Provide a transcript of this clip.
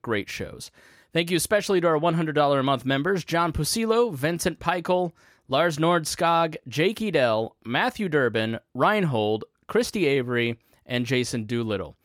great shows. Thank you especially to our $100 a month members: John Pusilo, Vincent Peichel, Lars Nordskog, Jake Edel, Matthew Durbin, Reinhold, Christy Avery, and Jason Doolittle.